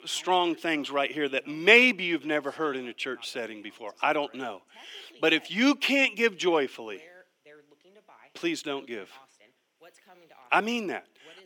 strong things right here that maybe you've never heard in a church setting before. I don't know. But if you can't give joyfully, please don't give. I mean that.